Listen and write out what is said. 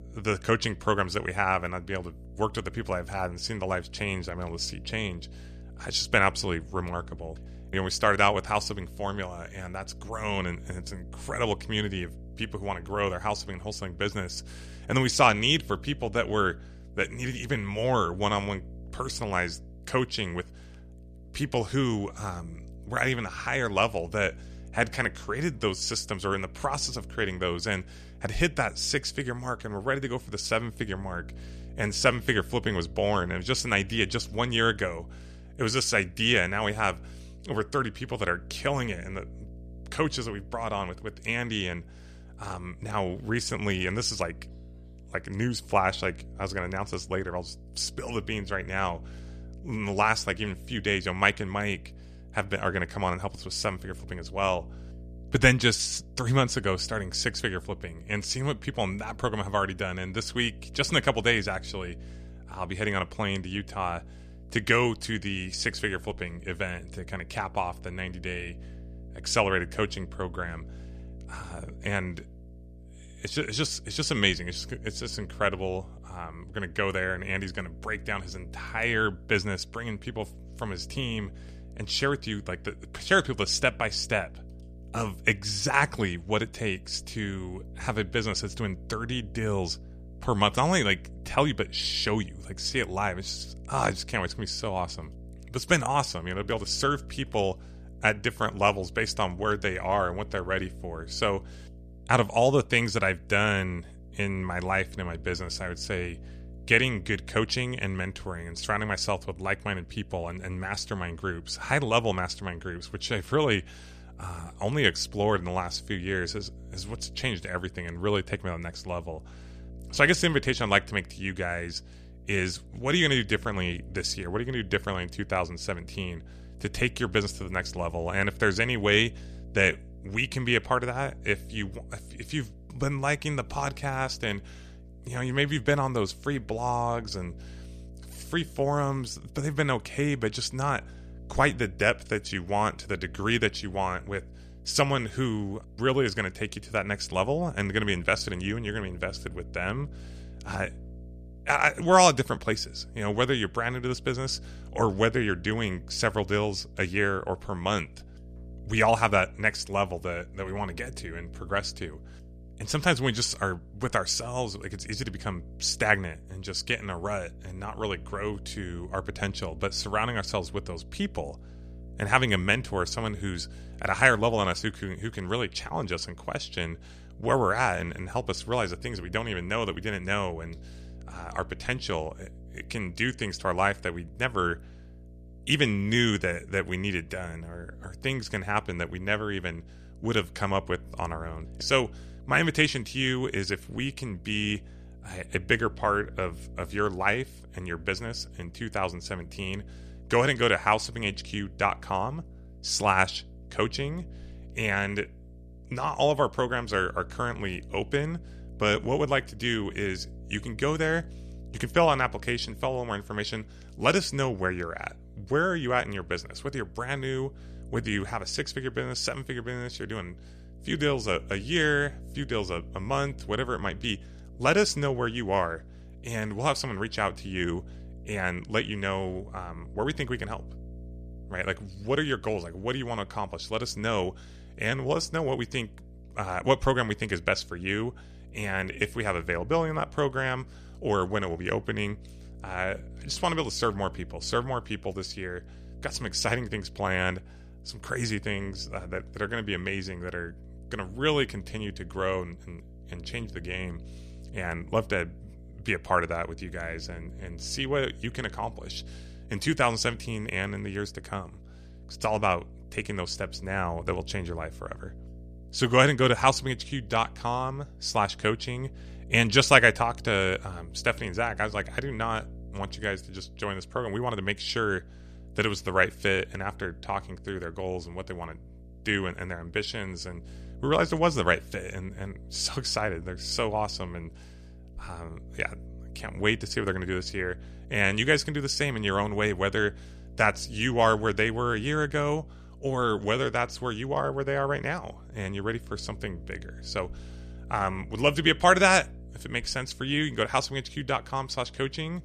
the coaching programs that we have, and I'd be able to work with the people I've had and seen the lives change. I'm able to see change. It's just been absolutely remarkable. You know, we started out with house flipping formula and that's grown and, and it's an incredible community of people who want to grow their housekeeping and wholesaling business and then we saw a need for people that were that needed even more one-on-one personalized coaching with people who um were at even a higher level that had kind of created those systems or in the process of creating those and had hit that six-figure mark and were ready to go for the seven-figure mark and seven-figure flipping was born it was just an idea just one year ago it was this idea and now we have over 30 people that are killing it and the coaches that we've brought on with with andy and um now recently and this is like like news flash like i was going to announce this later i'll just spill the beans right now in the last like even a few days you know mike and mike have been are going to come on and help us with seven figure flipping as well but then just three months ago starting six figure flipping and seeing what people in that program have already done and this week just in a couple of days actually i'll be heading on a plane to utah to go to the six figure flipping event to kind of cap off the 90 day accelerated coaching program uh, and it's just, it's just it's just amazing. It's just it's just incredible. Um, We're gonna go there, and Andy's gonna break down his entire business, bringing people from his team, and share with you like the share with people the step by step of exactly what it takes to have a business that's doing thirty deals per month. Not only like tell you, but show you, like see it live. It's just, oh, I just can't wait. It's gonna be so awesome. But It's been awesome. You know, to be able to serve people. At different levels based on where they are and what they're ready for. So, out of all the things that I've done in my life and in my business, I would say getting good coaching and mentoring and surrounding myself with like minded people and, and mastermind groups, high level mastermind groups, which I've really uh, only explored in the last few years, is, is what's changed everything and really taken me to the next level. So, I guess the invitation I'd like to make to you guys is what are you going to do differently this year? What are you going to do differently in 2017? To take your business to the next level, and if there's any way that we can be a part of that, if you if you've been liking the podcast, and you know you maybe you've been on those free blogs and free forums, but they've been okay, but just not quite the depth that you want, to the degree that you want, with someone who really is going to take you to that next level and going to be invested in you, and you're going to be invested with them. I, we're all at different places you know whether you're brand new to this business or whether you're doing several deals a year or per month we all have that next level that that we want to get to and progress to and sometimes when we just are with ourselves like it's easy to become stagnant and just get in a rut and not really grow to our potential but surrounding ourselves with those people and having a mentor someone who's at a higher level than us who can, who can really challenge us and question where we're at and, and help us realize the things that we don't even know that we didn't know and uh, our potential—it it can do things to our life that we never even knew that, that we needed done, or, or things can happen that we never even would have come up with on our own. So, my invitation to you is: if we can be a, a bigger part of, of your life and your business in 2017, go ahead and go to hq.com slash coaching And not all of our programs are, are currently open, but what we'd like to do is you can go there you can fill out an application fill out more information let us know where you're at where are you at in your business whether you're brand new whether you have a six figure business seven figure business you're doing a few deals a, a year a few deals a, a month whatever it might be let us know where you are and we'll have someone reach out to you and let you know um, where we think we can help right like what are your goals like what do you want to accomplish let us know and we'll let's know what we think uh, what program we think is best for you and if we have availability in that program or when it will be opening, uh, I just want to be able to serve more people, serve more people this year. Got some exciting things planned, some crazy things uh, that, that are going to be amazing, that are going to really continue to grow and, and, and change the game. And love to be a part of that with you guys and, and see what you can accomplish in 2017 and in the years to come. It's all about taking those steps now that will change your life forever so go ahead and go to house slash coaching and just like i talked to um, stephanie and zach i was like i do not want you guys to just join this program we wanted to make sure that it was the right fit and after talking through their goals and what they want to do and, and their ambitions and we realized it was the right fit and, and so excited they're so awesome and um, yeah I can't wait to see what they're going to do this year and you guys can do the same in your own way whether that's you are where they were a year ago or whether that's where you are or where they are right now and you're ready for something bigger so um would love to be a part of that if it makes sense for you you can go to housinghq.com slash coaching